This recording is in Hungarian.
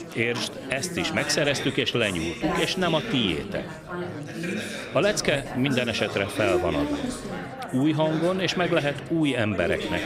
és ezt is megszereztük és lenyúltuk, és nem a tiétek. A lecke minden esetre fel van adva új hangon, és meg lehet új embereknek